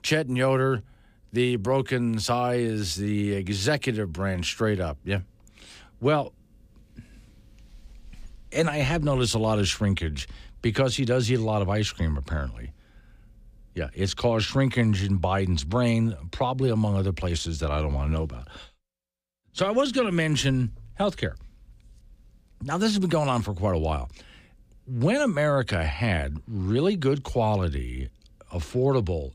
Chet and Yoder, the broken side is the executive branch, straight up. Yeah. Well, and I have noticed a lot of shrinkage because he does eat a lot of ice cream, apparently. Yeah, it's caused shrinkage in Biden's brain, probably among other places that I don't want to know about. So I was going to mention healthcare. Now, this has been going on for quite a while. When America had really good quality, Affordable,